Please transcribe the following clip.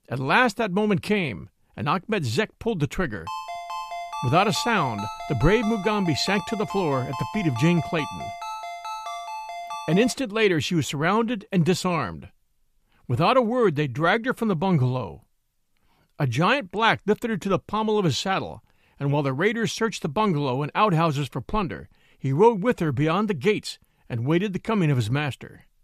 at last that moment came and ahmed zek pulled the trigger Without a sound, the brave Mugambi sank to the floor at the feet of Jane Clayton. An instant later, she was surrounded and disarmed. Without a word, they dragged her from the bungalow. A giant black lifted her to the pommel of his saddle, and while the raiders searched the bungalow and outhouses for plunder, he rode with her beyond the gates and waited the coming of his master.